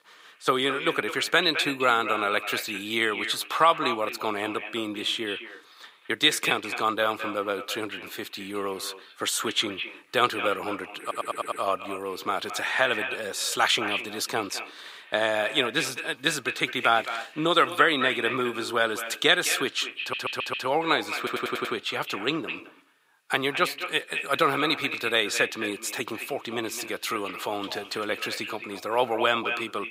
So you know, look at it, if you're spending 2 grand on electricity a year which is probably what it's going to end up being this year. Your discount has gone down from about 350 euros for switching down to about 100 odd euros, Matt. It's a hell of a uh, slashing of the discounts. Uh, you know, this is, uh, this is particularly bad. Another very negative move, as well, is to get a switch, to organise a switch, you have to ring them. And you're just, I don't know how many people today said to me, it's taking 40 minutes to get through on the phone to, to electricity companies. They're overwhelmed with people